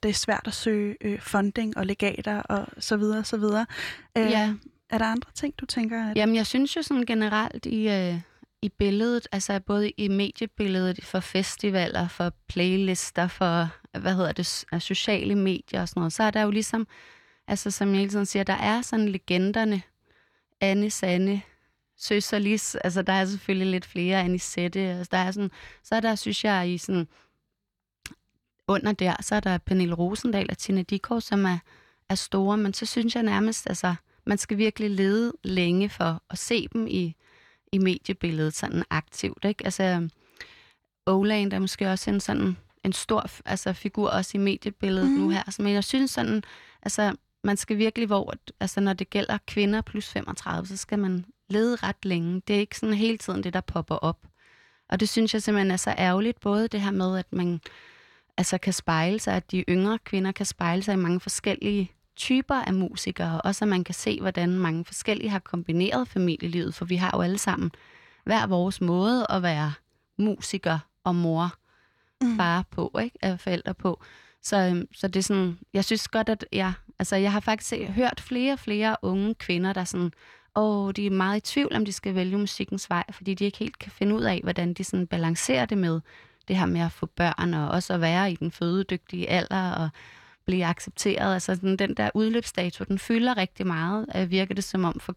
det er svært at søge øh, funding og legater og så videre, og så videre. Øh, ja. Er der andre ting, du tænker? At... Jamen, jeg synes jo sådan generelt i øh, i billedet altså både i mediebilledet for festivaler, for playlister, for hvad hedder det, sociale medier og sådan. noget Så er der jo ligesom Altså, som jeg hele siger, der er sådan legenderne. Anne, Sande, Søs Altså, der er selvfølgelig lidt flere. Anne, Sette. Altså, der er sådan, så er der, synes jeg, i sådan... Under der, så er der Pernille Rosendal og Tina Dikov, som er, er, store. Men så synes jeg nærmest, altså, man skal virkelig lede længe for at se dem i, i mediebilledet sådan aktivt. Ikke? Altså, Olaen, der måske også en sådan en stor altså, figur også i mediebilledet mm-hmm. nu her. Men jeg synes sådan, altså, man skal virkelig, hvor, altså når det gælder kvinder plus 35, så skal man lede ret længe. Det er ikke sådan hele tiden det, der popper op. Og det synes jeg simpelthen er så ærgerligt, både det her med, at man altså kan spejle sig, at de yngre kvinder kan spejle sig i mange forskellige typer af musikere, og så man kan se, hvordan mange forskellige har kombineret familielivet, for vi har jo alle sammen hver vores måde at være musiker og mor, far mm. på, ikke? Af forældre på. Så, så det er sådan, jeg synes godt, at jeg Altså, jeg har faktisk hørt flere og flere unge kvinder, der sådan, de er meget i tvivl om, de skal vælge musikkens vej, fordi de ikke helt kan finde ud af, hvordan de sådan balancerer det med det her med at få børn, og også at være i den fødedygtige alder, og blive accepteret. Altså, den, der udløbsdato, den fylder rigtig meget, at virker det som om for